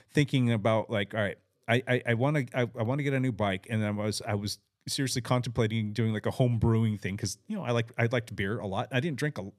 thinking about like, all right, I want to I, I want to get a new bike, and then I was I was seriously contemplating doing like a home brewing thing because you know I like I liked beer a lot. I didn't drink a